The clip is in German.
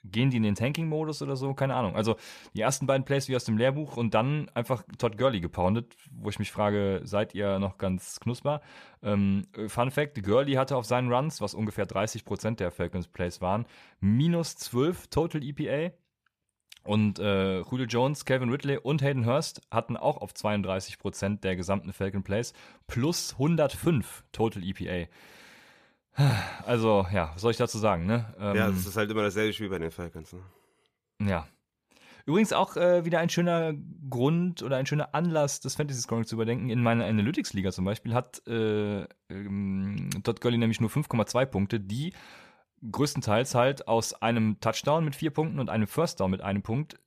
Gehen die in den Tanking-Modus oder so? Keine Ahnung. Also, die ersten beiden Plays wie aus dem Lehrbuch und dann einfach Todd Gurley gepoundet, wo ich mich frage, seid ihr noch ganz knusper? Ähm, Fun Fact: Gurley hatte auf seinen Runs, was ungefähr 30% der Falcon Plays waren, minus 12 Total EPA. Und äh, Rudel Jones, Calvin Ridley und Hayden Hurst hatten auch auf 32% der gesamten Falcon Plays plus 105 Total EPA. Also, ja, was soll ich dazu sagen, ne? Ähm, ja, das ist halt immer dasselbe Spiel bei den Falken. ne? Ja. Übrigens auch äh, wieder ein schöner Grund oder ein schöner Anlass, das Fantasy-Scoring zu überdenken. In meiner Analytics-Liga zum Beispiel hat äh, ähm, Todd Gurley nämlich nur 5,2 Punkte, die Größtenteils halt aus einem Touchdown mit vier Punkten und einem First Down mit einem Punkt